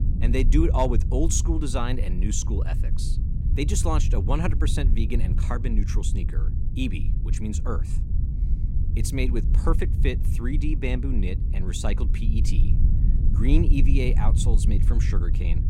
And they do it all with old school design and new school ethics. They just launched a 100% vegan and carbon neutral sneaker. EB, which means earth. It's made with perfect fit 3D bamboo knit and recycled PET, green EVA outsoles made from sugarcane,